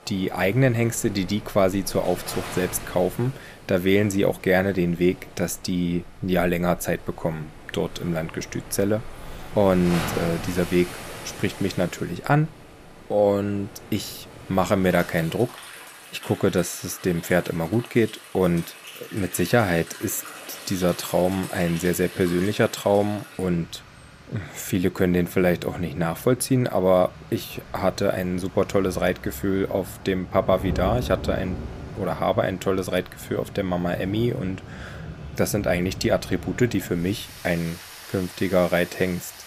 die eigenen Hengste, die die quasi zur Aufzucht selbst kaufen, da wählen sie auch gerne den Weg, dass die ein Jahr länger Zeit bekommen dort im Landgestüt Zelle und äh, dieser Weg spricht mich natürlich an und ich mache mir da keinen Druck. Ich gucke, dass es dem Pferd immer gut geht und mit Sicherheit ist dieser Traum ein sehr, sehr persönlicher Traum und viele können den vielleicht auch nicht nachvollziehen, aber ich hatte ein super tolles Reitgefühl auf dem Papa Vida. Ich hatte ein oder habe ein tolles Reitgefühl auf der Mama Emmy und das sind eigentlich die Attribute, die für mich ein künftiger Reithengst